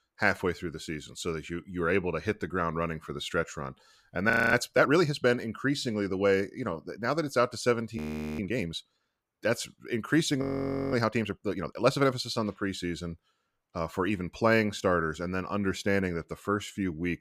halfway through the season so that you you're able to hit the ground running for the stretch run and that's that really has been increasingly the way you know now that it's out to 17 games that's increasingly how teams are the you know less of an emphasis on the preseason uh, for even playing starters and then understanding that the first few